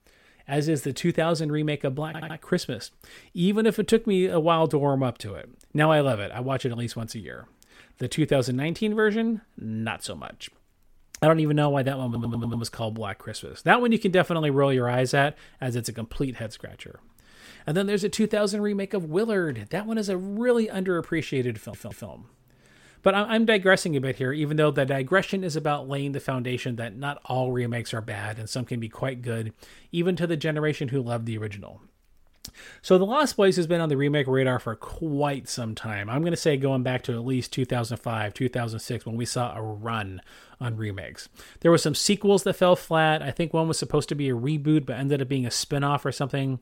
As is the 2000 remake of Black Christmas, even if it took me a while to warm up to it. Now I love it, I watch it at least once a year. The 2019 version, not so much. I don't even know why that one was called Black Christmas. That one you can definitely roll your eyes at, as it's a complete head scratcher. And then there's a 2000 remake of Willard. That one is a really underappreciated film. But I'm digressing a bit here, even though the digression is about laying the foundation that not all remakes are bad and some can be quite good, even to the generation who loved the original. So, The Lost Boys has been on the remake radar for quite some time. I'm going to say going back to at least 2005, 2006, when we saw a run on remakes. There were some sequels that fell flat. I think one was supposed to be a reboot, but ended up being a spinoff or something.